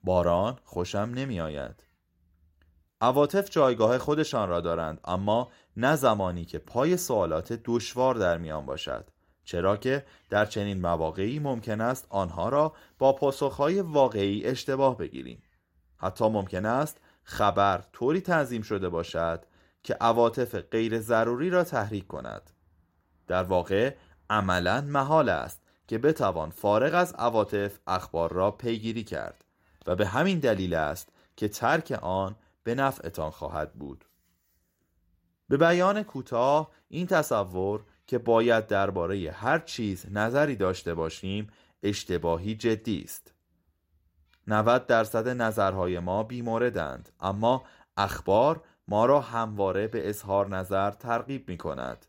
باران خوشم نمی آید. عواطف جایگاه خودشان را دارند اما نه زمانی که پای سوالات دشوار در میان باشد چرا که در چنین مواقعی ممکن است آنها را با پاسخهای واقعی اشتباه بگیریم حتی ممکن است خبر طوری تنظیم شده باشد که عواطف غیر ضروری را تحریک کند در واقع عملا محال است که بتوان فارغ از عواطف اخبار را پیگیری کرد و به همین دلیل است که ترک آن به نفعتان خواهد بود به بیان کوتاه این تصور که باید درباره هر چیز نظری داشته باشیم اشتباهی جدی است 90 درصد نظرهای ما بیموردند اما اخبار ما را همواره به اظهار نظر ترغیب می کند